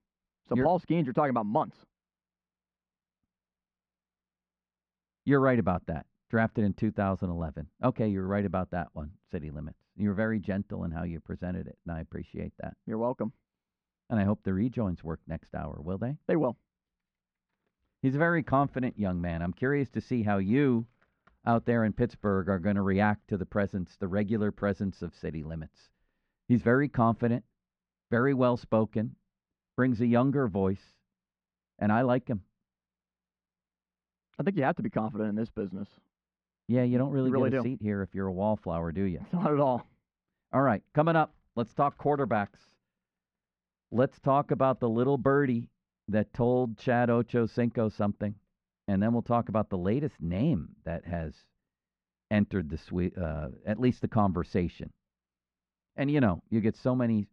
So you're, Paul Skeens, you're talking about months. You're right about that. Drafted in 2011. Okay, you're right about that one. City limits. You're very gentle in how you presented it and I appreciate that. You're welcome. And I hope the rejoins work next hour, will they? They will. He's a very confident young man. I'm curious to see how you out there in Pittsburgh are going to react to the presence, the regular presence of city limits. He's very confident, very well spoken, brings a younger voice, and I like him. I think you have to be confident in this business. Yeah, you don't really you get really a do. seat here if you're a wallflower, do you? It's not at all. All right, coming up, let's talk quarterbacks. Let's talk about the little birdie that told Chad ocho something, and then we'll talk about the latest name that has entered the sweet uh, at least the conversation. And you know, you get so many